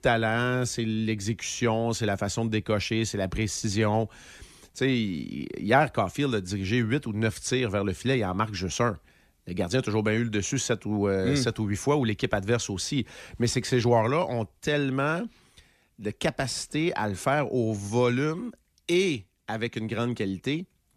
talent, c'est l'exécution, c'est la façon de décocher, c'est la précision. Tu sais hier Caulfield a dirigé huit ou neuf tirs vers le filet et en marque Jeussens, le gardien a toujours bien eu le dessus sept ou sept euh, mm. ou huit fois ou l'équipe adverse aussi, mais c'est que ces joueurs-là ont tellement de capacité à le faire au volume et avec une grande qualité